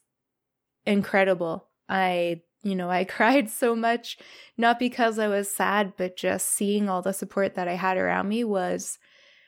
incredible. I, you know, I cried so much, not because I was sad, but just seeing all the support that I had around me was